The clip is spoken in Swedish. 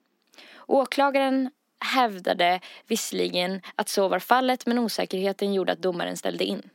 Åklagaren hävdade visserligen att så var fallet men osäkerheten gjorde att domaren ställde in.